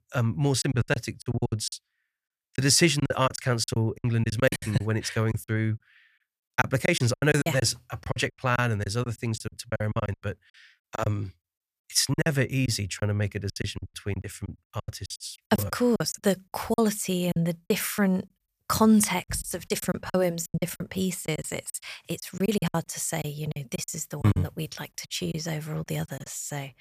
um, more sympathetic towards the decision that Arts Council England is making when it's going through applications. I know that yeah. there's a project plan and there's other things to, to bear in mind, but um. It's never easy trying to make a decision between different artists. Work. Of course, the quality and the different contexts of different poems and different pieces. It's, it's really hard to say, you know, this is the one mm. that we'd like to choose over all the others. So,